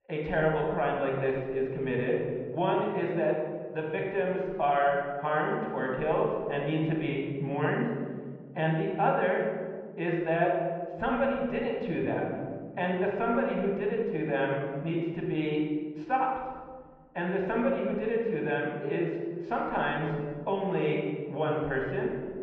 a terrible crime like this is committed. One is that the victims are harmed or killed and need to be mourned. And the other is that somebody did it to them, and the somebody who did it to them needs to be stopped and the somebody who did it to them is sometimes only one person